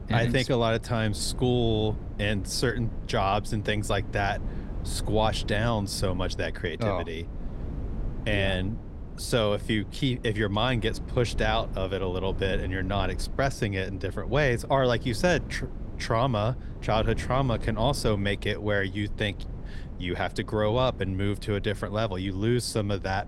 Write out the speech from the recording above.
I think it's... a lot of times school and certain jobs and things like that squash down so much that creativity. Oh. Yeah. And so, if you keep if your mind gets pushed out of it a little bit, and you're not expressing it in different ways, or like you said, tr- trauma, childhood trauma can also make it where you think you have to grow up and move to a different level. You lose some of that